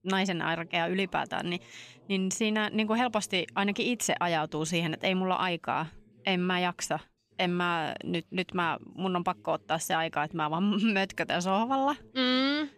naisen arkea ylipäätään, niin, niin siinä niin kuin helposti ainakin itse ajautuu siihen, että ei mulla aikaa, en mä jaksa. En mä, nyt nyt mä, mun on pakko ottaa se aika, että mä vaan mötkään sohvalla. Mm.